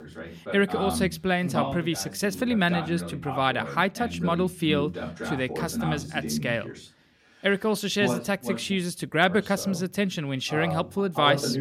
Erica also explains how Privy successfully manages to provide a high touch model feel to their customers at scale. Erica also shares the tactics she uses to grab her customers' attention when sharing helpful advice.